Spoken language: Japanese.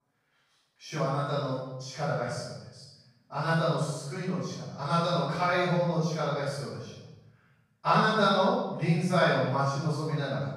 、主よあなたの力が必要です。あなたの救いの力、あなたの解放の力が必要ですよ。あなたの臨在を待ち望みながら